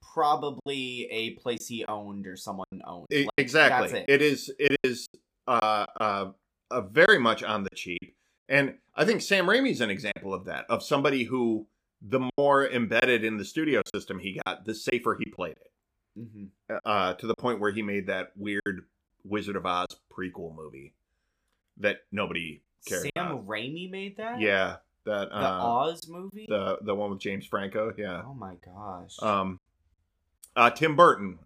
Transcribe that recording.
probably a place he owned or someone owned it, like, exactly that's it. it is it is uh a uh, uh, very much on the cheap and i think sam raimi's an example of that of somebody who the more embedded in the studio system he got the safer he played it mm-hmm. uh to the point where he made that weird wizard of oz prequel movie that nobody Care Sam about. Raimi made that. Yeah, that the uh, Oz movie, the the one with James Franco. Yeah. Oh my gosh. Um, uh, Tim Burton,